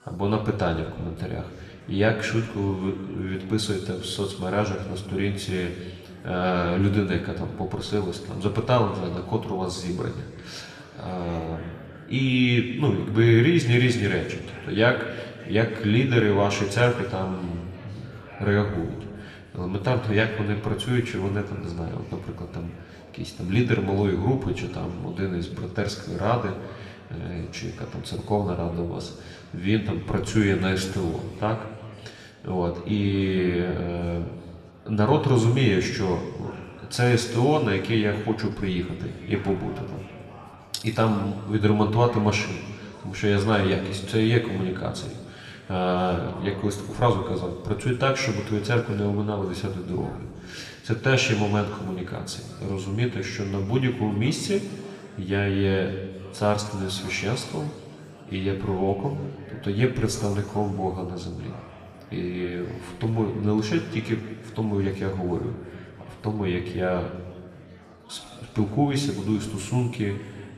Або на питання в коментарях. Як швидко ви відписуєте в соцмережах на сторінці людини, яка там попросилась, там, запитала, на, на котру у вас зібрання? А, і, ну, якби різні різні речі. Тобто, як, як лідери вашої церкви там. Реагують. Елементарно, як вони працюють, чи вони там не знаю от Наприклад, там якийсь там лідер малої групи, чи там один із Братерської ради, чи яка там Церковна Рада у вас, він там працює на СТО, так? от І е, народ розуміє, що це СТО, на яке я хочу приїхати і побути там. І там відремонтувати машину. Тому що я знаю якість. Це і є комунікація. Я колись таку фразу казав, працюй так, щоб твою церкву не оминали десятою дорогою. Це теж є момент комунікації. Розуміти, що на будь-якому місці я є царственним священством і є пророком, тобто є представником Бога на землі. І в тому, не лише тільки в тому, як я говорю, а в тому, як я спілкуюся, будую стосунки.